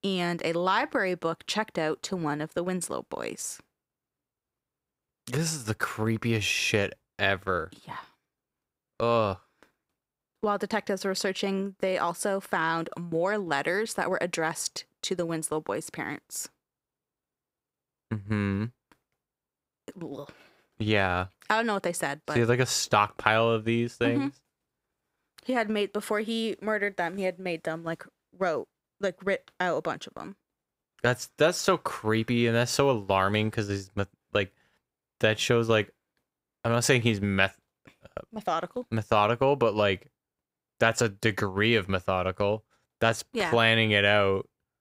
and a library book checked out to one of the Winslow boys. This is the creepiest shit ever. Yeah. Ugh. While detectives were searching, they also found more letters that were addressed to the Winslow boys' parents. Mm-hmm. Ugh. Yeah, I don't know what they said, but there's so like a stockpile of these things. Mm-hmm. He had made before he murdered them. He had made them like wrote, like writ out a bunch of them. That's that's so creepy and that's so alarming because he's like that shows like I'm not saying he's meth- methodical methodical, but like that's a degree of methodical. That's yeah. planning it out.